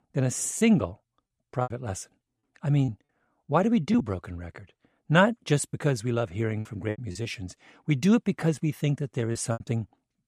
than a single private lesson. I mean, why do we do Broken Record? Not just because we love hearing from great musicians, we do it because we think that there is something